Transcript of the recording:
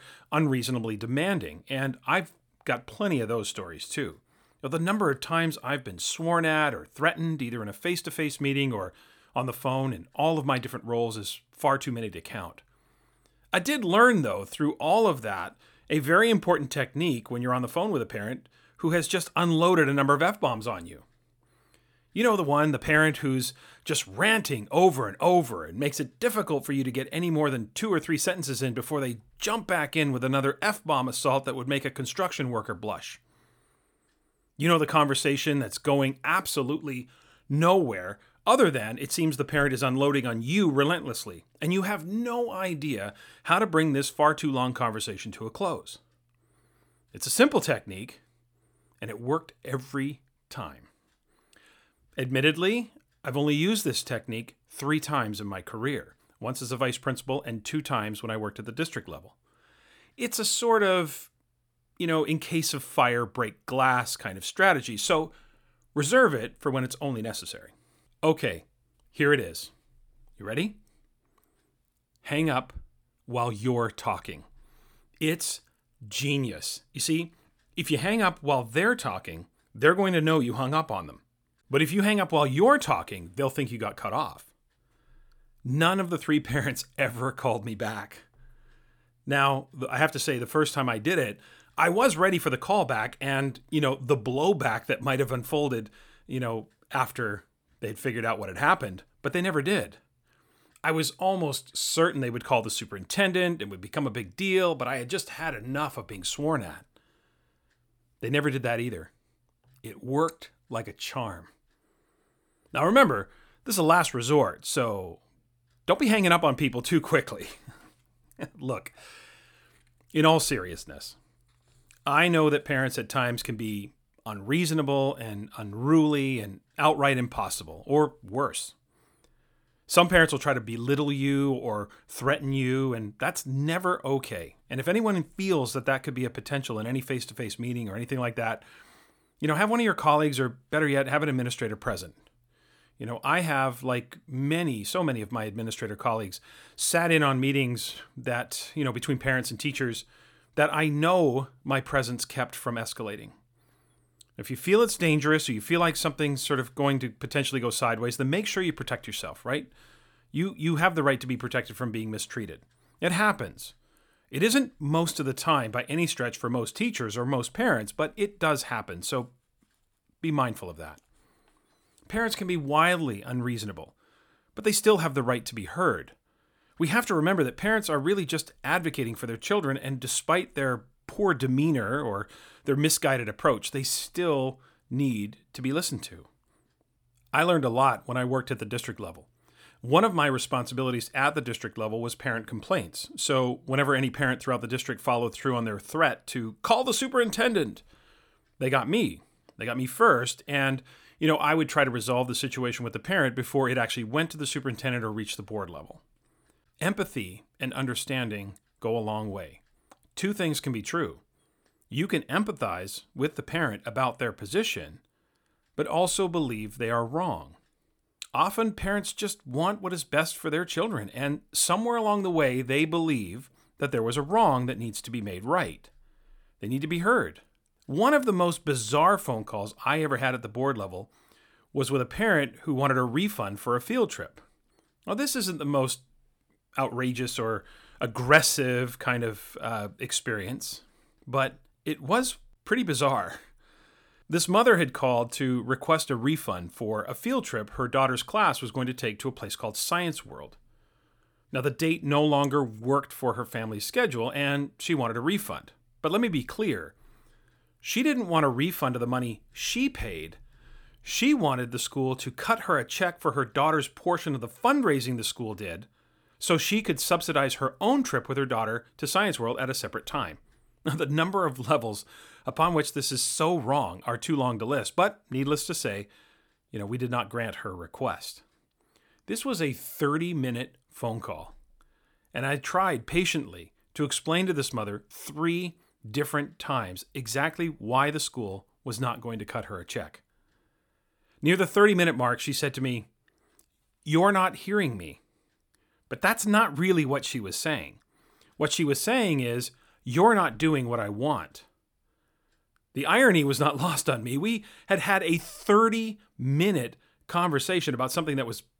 unreasonably demanding, and I've got plenty of those stories, too. You know, the number of times I've been sworn at or threatened, either in a face to face meeting or on the phone in all of my different roles, is far too many to count. I did learn, though, through all of that, a very important technique when you're on the phone with a parent who has just unloaded a number of F bombs on you. You know the one, the parent who's just ranting over and over and makes it difficult for you to get any more than two or three sentences in before they jump back in with another F bomb assault that would make a construction worker blush. You know the conversation that's going absolutely nowhere. Other than it seems the parent is unloading on you relentlessly, and you have no idea how to bring this far too long conversation to a close. It's a simple technique, and it worked every time. Admittedly, I've only used this technique three times in my career once as a vice principal, and two times when I worked at the district level. It's a sort of, you know, in case of fire, break glass kind of strategy, so reserve it for when it's only necessary. Okay, here it is. You ready? Hang up while you're talking. It's genius. You see, if you hang up while they're talking, they're going to know you hung up on them. But if you hang up while you're talking, they'll think you got cut off. None of the three parents ever called me back. Now, I have to say the first time I did it, I was ready for the callback and you know, the blowback that might have unfolded, you know, after, They'd figured out what had happened, but they never did. I was almost certain they would call the superintendent; it would become a big deal. But I had just had enough of being sworn at. They never did that either. It worked like a charm. Now remember, this is a last resort, so don't be hanging up on people too quickly. Look, in all seriousness, I know that parents at times can be unreasonable and unruly, and outright impossible or worse. Some parents will try to belittle you or threaten you and that's never okay. And if anyone feels that that could be a potential in any face-to-face meeting or anything like that, you know, have one of your colleagues or better yet, have an administrator present. You know, I have like many, so many of my administrator colleagues sat in on meetings that, you know, between parents and teachers that I know my presence kept from escalating. If you feel it's dangerous or you feel like something's sort of going to potentially go sideways, then make sure you protect yourself, right? You you have the right to be protected from being mistreated. It happens. It isn't most of the time by any stretch for most teachers or most parents, but it does happen. So be mindful of that. Parents can be wildly unreasonable, but they still have the right to be heard. We have to remember that parents are really just advocating for their children and despite their Poor demeanor or their misguided approach, they still need to be listened to. I learned a lot when I worked at the district level. One of my responsibilities at the district level was parent complaints. So, whenever any parent throughout the district followed through on their threat to call the superintendent, they got me. They got me first. And, you know, I would try to resolve the situation with the parent before it actually went to the superintendent or reached the board level. Empathy and understanding go a long way two things can be true you can empathize with the parent about their position but also believe they are wrong often parents just want what is best for their children and somewhere along the way they believe that there was a wrong that needs to be made right they need to be heard. one of the most bizarre phone calls i ever had at the board level was with a parent who wanted a refund for a field trip now this isn't the most outrageous or. Aggressive kind of uh, experience, but it was pretty bizarre. This mother had called to request a refund for a field trip her daughter's class was going to take to a place called Science World. Now, the date no longer worked for her family's schedule, and she wanted a refund. But let me be clear she didn't want a refund of the money she paid. She wanted the school to cut her a check for her daughter's portion of the fundraising the school did so she could subsidize her own trip with her daughter to science world at a separate time now, the number of levels upon which this is so wrong are too long to list but needless to say you know we did not grant her request this was a 30 minute phone call and i tried patiently to explain to this mother three different times exactly why the school was not going to cut her a check near the 30 minute mark she said to me you're not hearing me but that's not really what she was saying. What she was saying is, you're not doing what I want. The irony was not lost on me. We had had a 30 minute conversation about something that was